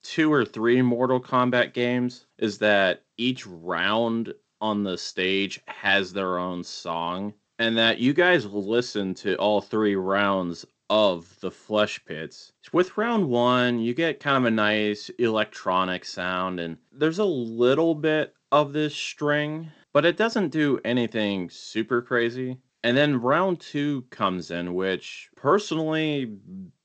two or three Mortal Kombat games is that each round on the stage has their own song, and that you guys listen to all three rounds of the Flesh Pits. With round one, you get kind of a nice electronic sound, and there's a little bit of this string. But it doesn't do anything super crazy. And then round two comes in, which personally,